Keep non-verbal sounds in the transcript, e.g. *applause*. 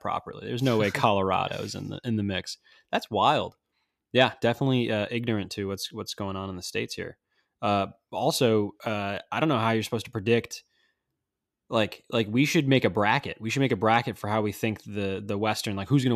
properly. There's no way Colorado's *laughs* in the in the mix. That's wild. Yeah, definitely uh, ignorant to what's what's going on in the states here. Uh, also, uh, I don't know how you're supposed to predict. Like like we should make a bracket. We should make a bracket for how we think the the Western, like who's